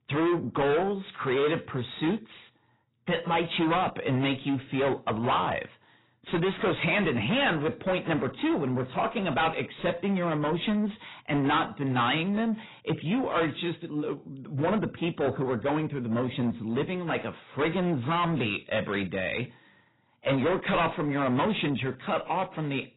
through goals creative pursuits that light you up and make you feel alive so, this goes hand in hand with point number two when we're talking about accepting your emotions and not denying them. If you are just one of the people who are going through the motions living like a friggin' zombie every day and you're cut off from your emotions, you're cut off from the